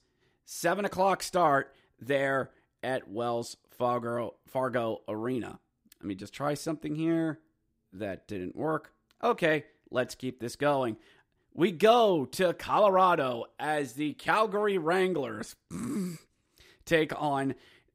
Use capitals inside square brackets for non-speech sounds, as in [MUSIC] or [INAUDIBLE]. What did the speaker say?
Seven o'clock start. There at Wells Fargo, Fargo Arena. Let me just try something here. That didn't work. Okay, let's keep this going. We go to Colorado as the Calgary Wranglers [CLEARS THROAT] take on